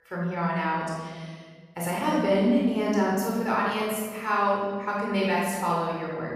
from here on out as i have been and um, so for the audience how how can they best follow your